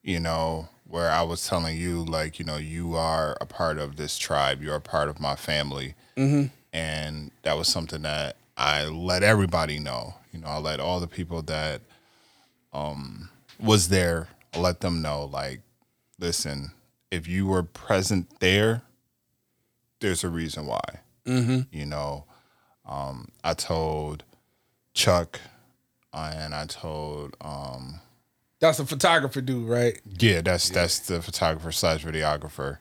you know where i was telling you like you know you are a part of this tribe you're a part of my family mm-hmm. and that was something that i let everybody know you know i let all the people that um, was there I let them know like listen if you were present there there's a reason why, mm-hmm. you know, um, I told Chuck uh, and I told, um, that's a photographer dude, right? Yeah. That's, yeah. that's the photographer slash videographer.